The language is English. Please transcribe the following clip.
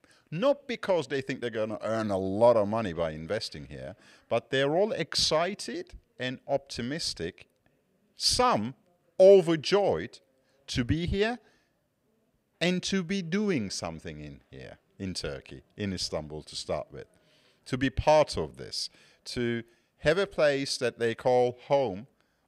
Not because they think they're going to earn a lot of money by investing here, but they're all excited and optimistic, some overjoyed to be here and to be doing something in here. In Turkey, in Istanbul, to start with, to be part of this, to have a place that they call home